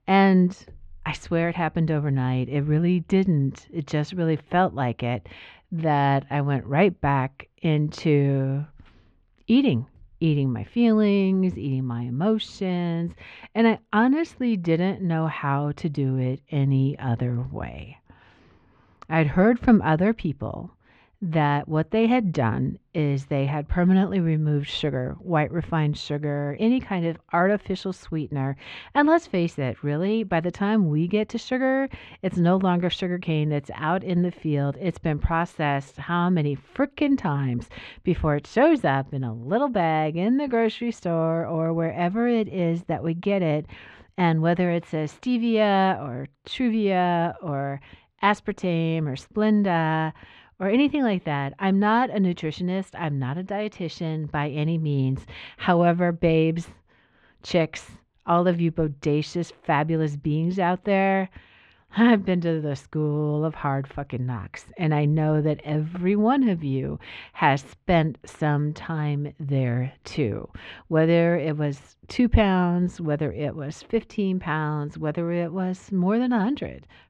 And I swear it happened overnight. It really didn't. It just really felt like it that I went right back into eating, eating my feelings, eating my emotions. And I honestly didn't know how to do it any other way. I'd heard from other people that what they had done is they had permanently removed sugar white refined sugar any kind of artificial sweetener and let's face it really by the time we get to sugar it's no longer sugar cane that's out in the field it's been processed how many frickin' times before it shows up in a little bag in the grocery store or wherever it is that we get it and whether it's a stevia or truvia or aspartame or splenda or anything like that. I'm not a nutritionist. I'm not a dietitian by any means. However, babes, chicks, all of you bodacious, fabulous beings out there, I've been to the school of hard fucking knocks, and I know that every one of you has spent some time there too. Whether it was two pounds, whether it was fifteen pounds, whether it was more than hundred.